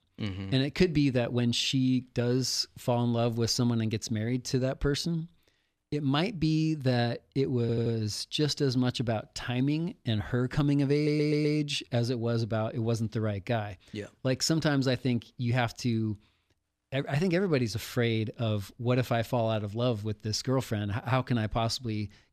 And it could be that when she does fall in love with someone and gets married to that person, it might be that it was just as much about timing and her coming of age as it was about it wasn't the right guy. Yeah. Like sometimes I think you have to. I think everybody's afraid of what if I fall out of love with this girlfriend? How can I possibly